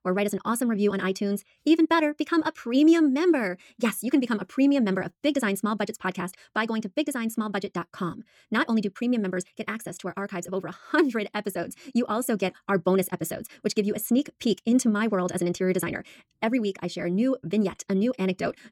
or write us an awesome review on iTunes even better become a premium member yes you can become a premium member of big design small budgets podcast by going to bigdesignsmallbudget.com not only do premium members get access to our archives of over a hundred episodes you also get our bonus episodes which give you a sneak peek into my world as an interior designer Every week, I share a new vignette, a new anecdote,